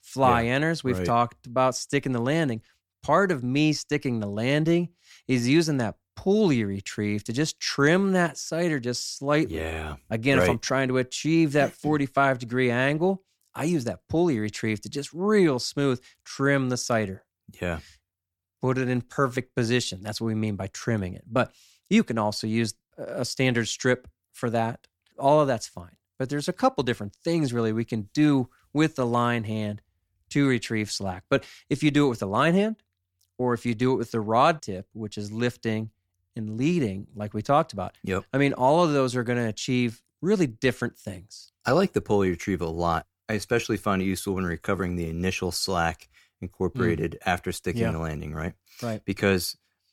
fly enters. Yeah, we've right. talked about sticking the landing. Part of me sticking the landing is using that pulley retrieve to just trim that cider just slightly. Yeah. Again, right. if I'm trying to achieve that 45 degree angle, I use that pulley retrieve to just real smooth trim the cider. Yeah. Put it in perfect position. That's what we mean by trimming it. But you can also use a standard strip for that. All of that's fine. But there's a couple different things, really, we can do with the line hand to retrieve slack. But if you do it with the line hand or if you do it with the rod tip, which is lifting and leading like we talked about, yep. I mean, all of those are going to achieve really different things. I like the pull retrieve a lot. I especially find it useful when recovering the initial slack incorporated mm-hmm. after sticking yeah. the landing, right? Right. Because